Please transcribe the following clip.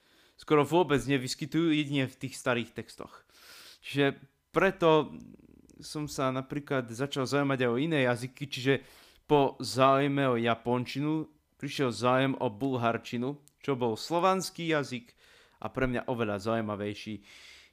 skoro vôbec nevyskytujú jedine v tých starých textoch. Čiže preto som sa napríklad začal zaujímať aj o iné jazyky, čiže po záujme o Japončinu prišiel záujem o Bulharčinu, čo bol slovanský jazyk a pre mňa oveľa zaujímavejší,